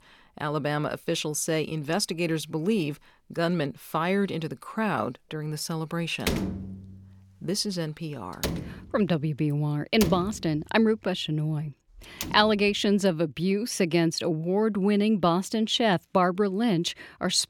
Alabama officials say investigators believe gunmen fired into the crowd during the celebration. This is NPR. From WBUR in Boston, I'm Rupa Chenoy. Allegations of abuse against award winning Boston chef Barbara Lynch are